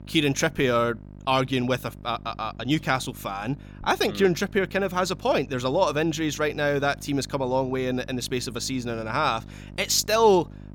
Kieran Trippy are Arguing with a, a a Newcastle fan, I think mm. Kieran Trippier kind of has a point. There's a lot of injuries right now. That team has come a long way in, in the space of a season and a half. It's still